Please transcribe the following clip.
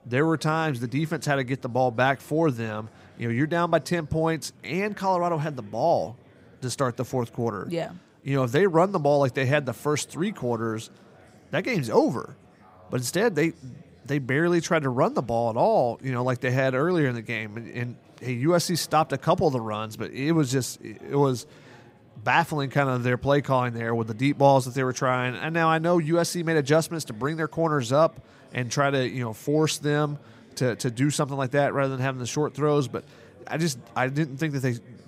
There were times the defense had to get the ball back for them. You know, you're down by 10 points and Colorado had the ball to start the fourth quarter. Yeah. You know, if they run the ball like they had the first 3 quarters, that game's over. But instead, they they barely tried to run the ball at all, you know, like they had earlier in the game. And, and hey, USC stopped a couple of the runs, but it was just it was baffling, kind of their play calling there with the deep balls that they were trying. And now I know USC made adjustments to bring their corners up and try to you know force them to to do something like that rather than having the short throws. But I just I didn't think that they,